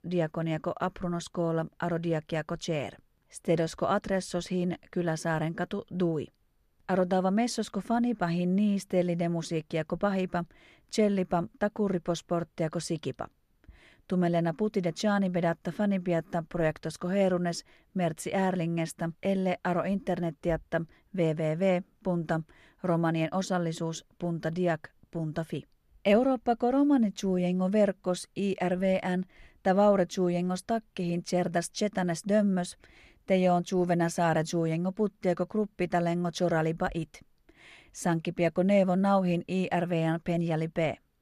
diakoniako aprunoskoola, aro diakkiako cher. stedosko adressos hin kyläsaaren katu dui. Aro messosko fanipa hin nii musiikkiako pahipa, tsellipa takuriposporttiako sikipa. Tumelena putide Chani bedatta fanipiatta projektosko herunes Mertsi Äärlingestä, elle aro internettiatta www.punta romanien osallisuus romani verkos Eurooppako verkkos IRVN ta takkihin cerdas chetanes dömmös te joon tsuuvena saaretsuujengo puttieko gruppitalengo tsoralipa it. Sankipiako neuvon nauhin IRVN penjali B.